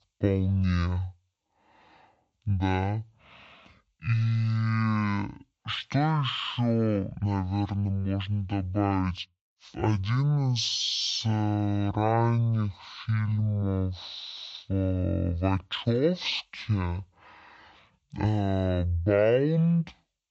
Да. И что еще, наверное, можно добавить? Один из ранних фильмов Вачовски, Bound,